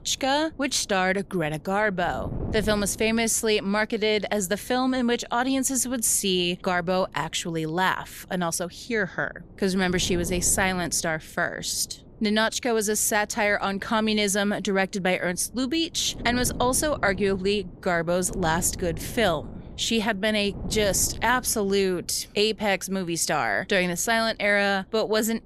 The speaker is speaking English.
which starred Greta Garbo. The film was famously marketed as the film in which audiences would see Garbo actually laugh and also hear her. Because remember, she was a silent star first. Ninotchka was a satire on communism directed by Ernst Lubitsch and was also arguably Garbo's last good film. She had been a just absolute apex movie star during the silent era, but wasn't